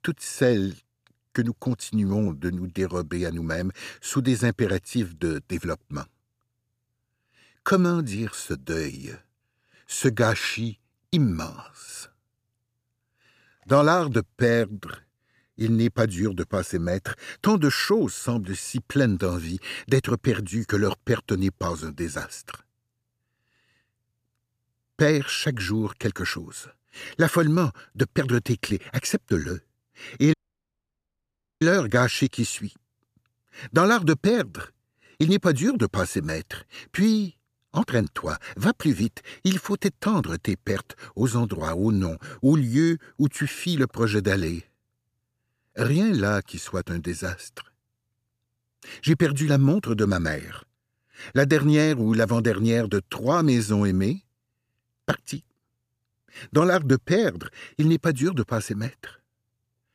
toutes celles que nous continuons de nous dérober à nous-mêmes sous des impératifs de développement. Comment dire ce deuil, ce gâchis? Immense. Dans l'art de perdre, il n'est pas dur de passer maître. Tant de choses semblent si pleines d'envie d'être perdues que leur perte n'est pas un désastre. Perds chaque jour quelque chose. L'affolement de perdre tes clés, accepte-le, et l'heure gâchée qui suit. Dans l'art de perdre, il n'est pas dur de passer maître, puis. Entraîne-toi, va plus vite, il faut étendre tes pertes aux endroits, aux noms, aux lieux où tu fis le projet d'aller. Rien là qui soit un désastre. J'ai perdu la montre de ma mère, la dernière ou l'avant-dernière de trois maisons aimées, partie. Dans l'art de perdre, il n'est pas dur de passer maître.